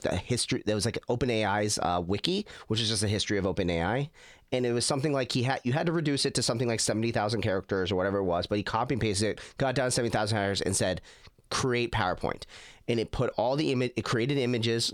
the history that was like OpenAI's uh, wiki which is just the history of OpenAI and it was something like he had you had to reduce it to something like seventy thousand characters or whatever it was but he copy and pasted it got down to seventy thousand characters and said create PowerPoint and it put all the image it created images